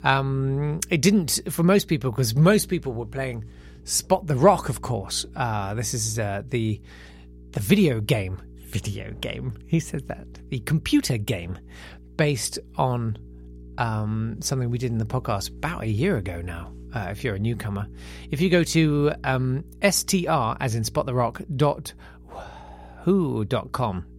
Um, it didn't for most people because most people were playing Spot the Rock. Of course, uh, this is uh, the the video game. Video game, he said that the computer game based on um something we did in the podcast about a year ago now. Uh, if you're a newcomer, if you go to um str as in spot the rock dot who dot com